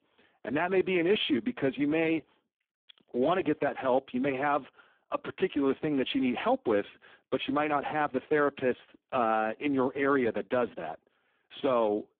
and that may be an issue because you may want to get that help. You may have a particular thing that you need help with, but you might not have the therapist uh, in your area that does that. so